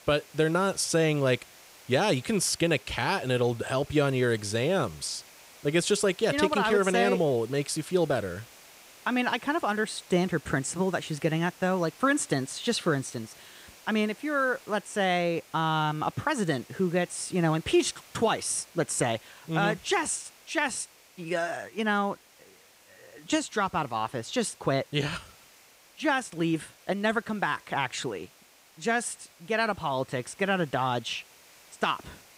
but they're not saying like yeah you can skin a cat and it'll help you on your exams like it's just like yeah you know taking care of say- an animal it makes you feel better I mean, I kind of understand her principle that she's getting at, though. Like, for instance, just for instance, I mean, if you're, let's say, um, a president who gets, you know, impeached twice, let's say, mm-hmm. uh, just, just, uh, you know, just drop out of office, just quit, yeah, just leave and never come back. Actually, just get out of politics, get out of dodge, stop.